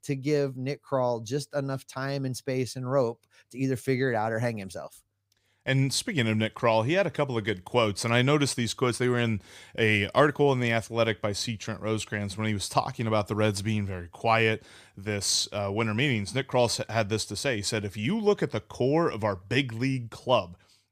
to give Nick Crawl just enough time and space and rope to either figure it out or hang himself. And speaking of Nick crawl, he had a couple of good quotes and I noticed these quotes, they were in an article in the athletic by C Trent Rosecrans. When he was talking about the reds, being very quiet, this, uh, winter meetings, Nick cross had this to say, he said, if you look at the core of our big league club,